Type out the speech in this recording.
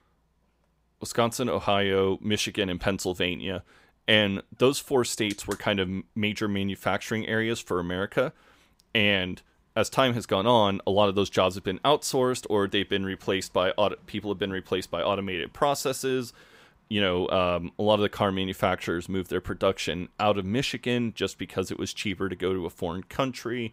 wisconsin ohio michigan and pennsylvania and those four states were kind of major manufacturing areas for america and as time has gone on a lot of those jobs have been outsourced or they've been replaced by auto- people have been replaced by automated processes you know um, a lot of the car manufacturers moved their production out of michigan just because it was cheaper to go to a foreign country